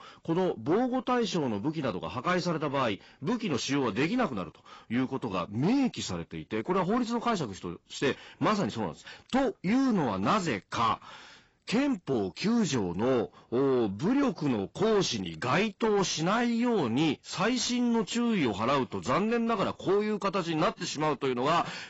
この防護対象の武器などが破壊された場合武器の使用はできなくなるということが明記されていてこれは法律の解釈としてまさにそうなんです。というのはなぜか。憲法9条の武力の行使に該当しないように細心の注意を払うと残念ながらこういう形になってしまうというのが